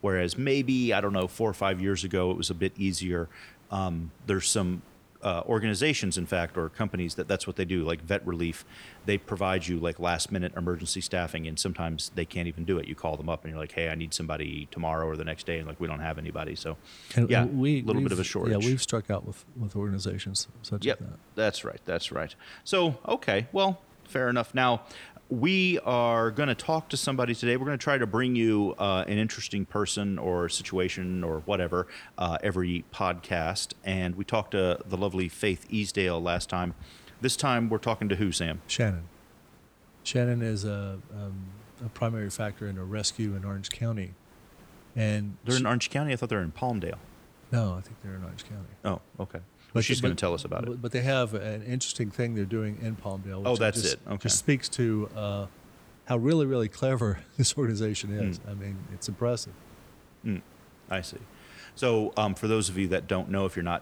whereas maybe i don't know four or five years ago it was a bit easier um, there's some uh, organizations in fact or companies that that's what they do like vet relief they provide you like last minute emergency staffing and sometimes they can't even do it you call them up and you're like hey i need somebody tomorrow or the next day and like we don't have anybody so and yeah we a little bit of a shortage yeah we've struck out with with organizations such as yep, like that that's right that's right so okay well Fair enough. Now, we are going to talk to somebody today. We're going to try to bring you uh, an interesting person or situation or whatever uh every podcast. And we talked to the lovely Faith Easdale last time. This time we're talking to who, Sam? Shannon. Shannon is a, um, a primary factor in a rescue in Orange County. And they're in Orange County? I thought they were in Palmdale. No, I think they're in Orange County. Oh, okay. But well, she's just, going to tell us about it. But they have an interesting thing they're doing in Palmdale. Which oh, that's just, it. Okay. Just speaks to uh, how really, really clever this organization is. Mm. I mean, it's impressive. Mm. I see. So, um, for those of you that don't know, if you're not